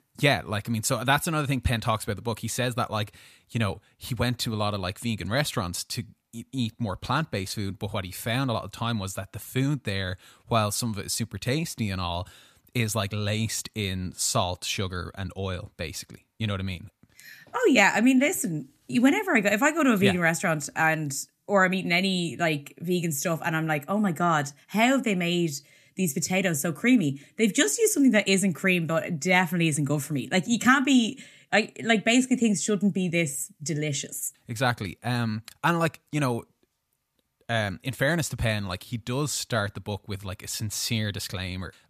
Yeah, like, I mean, so that's another thing Penn talks about in the book. He says that, like, you know, he went to a lot of, like, vegan restaurants to eat more plant-based food. But what he found a lot of the time was that the food there, while some of it is super tasty and all, is, like, laced in salt, sugar and oil, basically. You know what I mean? Oh, yeah. I mean, listen, whenever I go, if I go to a vegan yeah. restaurant and, or I'm eating any, like, vegan stuff and I'm like, oh my God, how have they made... These potatoes so creamy. They've just used something that isn't cream, but it definitely isn't good for me. Like you can't be I like, like basically things shouldn't be this delicious. Exactly. Um and like, you know, um, in fairness to Penn, like he does start the book with like a sincere disclaimer.